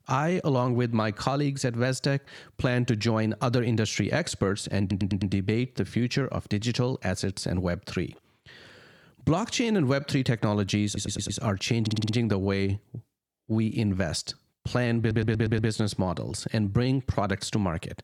I, along with my colleagues at Vestec, plan to join other industry experts and debate the future of digital assets and web 3. Blockchain and Web3 technologies are changing the way we invest. Plan business models and bring products to market.